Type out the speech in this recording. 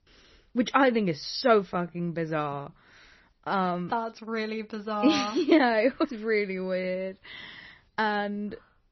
which I think is so fucking bizarre um that's really bizarre yeah it was really weird and